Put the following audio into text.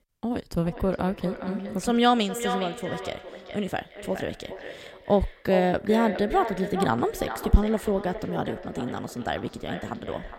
Oj, två veckor, ah, okej. Okay. Mm, okay. Som jag minns det så var det två veckor. Ungefär, två tre veckor. Och eh, vi hade pratat lite grann om sex. Typ han hade frågat om jag hade gjort något innan och sånt där. Vilket jag inte hade då.